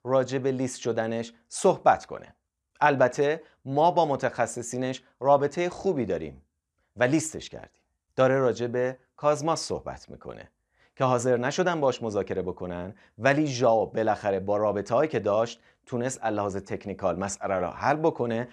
راجع به لیست شدنش صحبت کنه البته ما با متخصصینش رابطه خوبی داریم و لیستش کردیم داره راجب به کازما صحبت میکنه که حاضر نشدن باش مذاکره بکنن ولی جاو بالاخره با رابطه که داشت تونست اللحاظ تکنیکال مسئله را حل بکنه